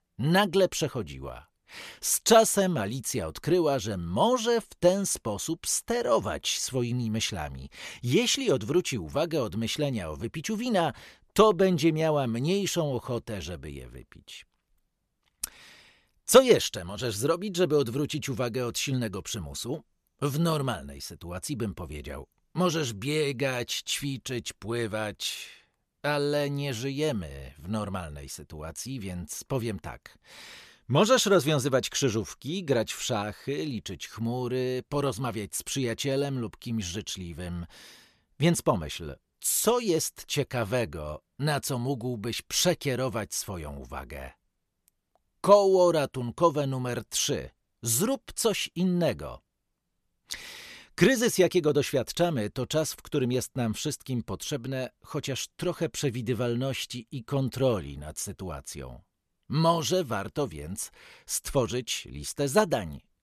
nagle przechodziła. Z czasem Alicja odkryła, że może w ten sposób sterować swoimi myślami. Jeśli odwróci uwagę od myślenia o wypiciu wina, to będzie miała mniejszą ochotę, żeby je wypić. Co jeszcze możesz zrobić, żeby odwrócić uwagę od silnego przymusu? W normalnej sytuacji, bym powiedział. Możesz biegać, ćwiczyć, pływać, ale nie żyjemy w normalnej sytuacji, więc powiem tak. Możesz rozwiązywać krzyżówki, grać w szachy, liczyć chmury, porozmawiać z przyjacielem lub kimś życzliwym. Więc pomyśl, co jest ciekawego, na co mógłbyś przekierować swoją uwagę? Koło ratunkowe numer 3. Zrób coś innego. Kryzys, jakiego doświadczamy, to czas, w którym jest nam wszystkim potrzebne chociaż trochę przewidywalności i kontroli nad sytuacją. Może warto więc stworzyć listę zadań,